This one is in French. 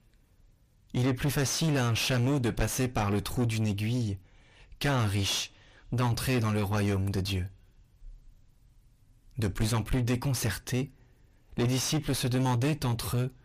il est plus facile à un chameau de passer par le trou d'une aiguille qu'à un riche d'entrer dans le royaume de Dieu. De plus en plus déconcertés, les disciples se demandaient entre eux